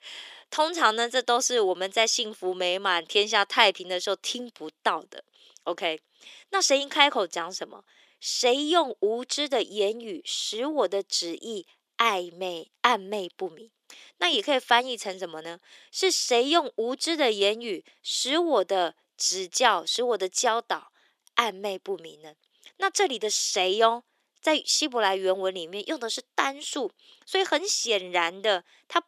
。通常呢，这都是我们在幸福美满、天下太平的时候听不到的。OK，那一开口讲什么？谁用无知的言语使我的旨意暧昧、暧昧不明？那也可以翻译成什么呢？是谁用无知的言语使我的指教、使我的教导暧昧不明呢？那这里的“谁”哦，在希伯来原文里面用的是单数，所以很显然的，它